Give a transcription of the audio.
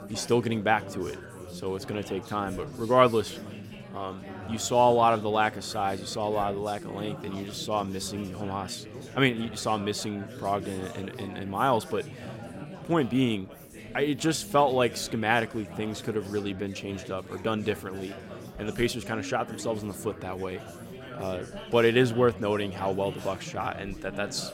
he's still getting back to it, so it's gonna take time. But regardless, um, you saw a lot of the lack of size, you saw a lot of the lack of length, and you just saw missing Hamas. I mean, you saw missing Progden and, and and Miles. But point being, I, it just felt like schematically things could have really been changed up or done differently, and the Pacers kind of shot themselves in the foot that way. Uh, but it is worth noting how well the Bucks shot, and that that's